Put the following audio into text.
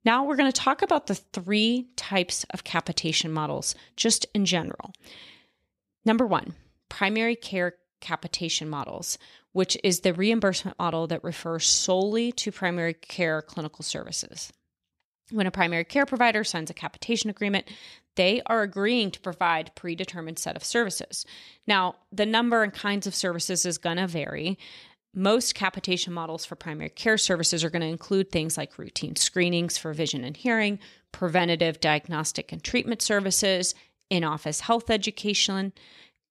Now, we're going to talk about the three types of capitation models just in general. Number one, primary care capitation models, which is the reimbursement model that refers solely to primary care clinical services. When a primary care provider signs a capitation agreement, they are agreeing to provide predetermined set of services now the number and kinds of services is gonna vary most capitation models for primary care services are going to include things like routine screenings for vision and hearing preventative diagnostic and treatment services in office health education